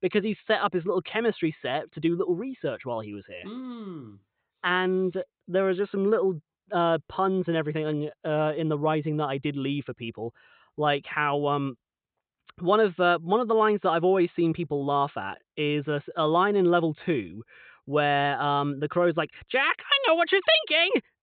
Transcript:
because he's set up his little chemistry set to do little research while he was here. Mm. And there are just some little uh, puns and everything uh, in the writing that I did leave for people, like how um, one, of, uh, one of the lines that I've always seen people laugh at is a, a line in level two, where um, the crow's like Jack, I know what you're thinking,